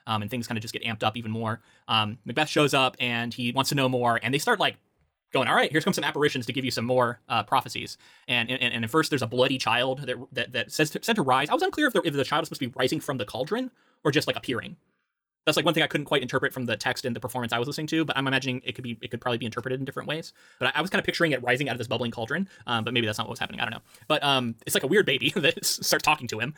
Um and things kind of just get amped up even more. Um, Macbeth shows up and he wants to know more, and they start like going, Alright, here's come some apparitions to give you some more uh prophecies. And, and and at first there's a bloody child that that that says to, said to rise. I was unclear if the if the child is supposed to be rising from the cauldron, or just like appearing. That's like one thing I couldn't quite interpret from the text and the performance I was listening to. But I'm imagining it could be it could probably be interpreted in different ways. But I, I was kind of picturing it rising out of this bubbling cauldron. Um, but maybe that's not what was happening. I don't know. But um, it's like a weird baby that starts talking to him,